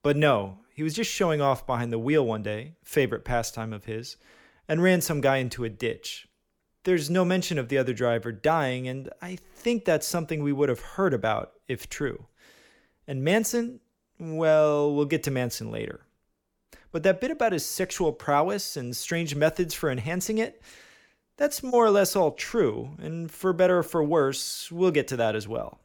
But no, he was just showing off behind the wheel one day, favorite pastime of his, and ran some guy into a ditch. There's no mention of the other driver dying, and I think that's something we would have heard about, if true. And Manson? Well, we'll get to Manson later. But that bit about his sexual prowess and strange methods for enhancing it, that's more or less all true, and for better or for worse, we'll get to that as well.